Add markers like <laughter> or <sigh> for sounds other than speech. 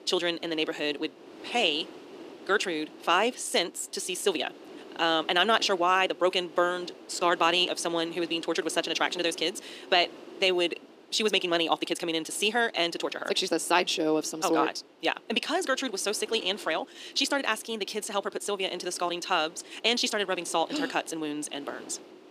Children in the neighborhood would pay Gertrude five cents to see Sylvia. Um, and I'm not sure why the broken, burned scarred body of someone who was being tortured was such an attraction to those kids, but they would, she was making money off the kids coming in to see her and to torture her. It's like she's the sideshow of some oh, sort. Oh, God. Yeah. And because Gertrude was so sickly and frail, she started asking the kids to help her put Sylvia into the scalding tubs and she started rubbing salt into <gasps> her cuts and wounds and burns.